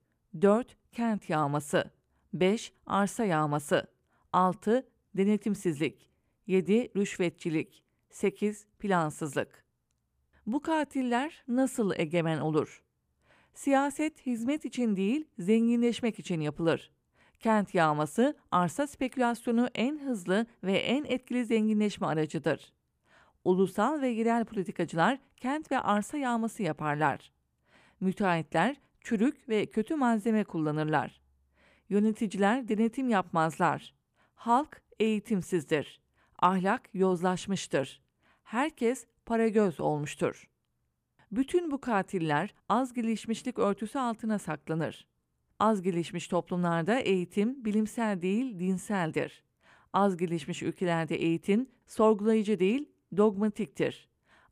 4, kent yağması 5, arsa yağması 6, denetimsizlik 7, rüşvetçilik 8, plansızlık. Bu katiller nasıl egemen olur? Siyaset hizmet için değil, zenginleşmek için yapılır. Kent yağması, arsa spekülasyonu en hızlı ve en etkili zenginleşme aracıdır. Ulusal ve yerel politikacılar kent ve arsa yağması yaparlar. Müteahhitler çürük ve kötü malzeme kullanırlar. Yöneticiler denetim yapmazlar. Halk eğitimsizdir. Ahlak yozlaşmıştır. Herkes para göz olmuştur. Bütün bu katiller az gelişmişlik örtüsü altına saklanır. Az gelişmiş toplumlarda eğitim bilimsel değil dinseldir. Az gelişmiş ülkelerde eğitim sorgulayıcı değil dogmatiktir.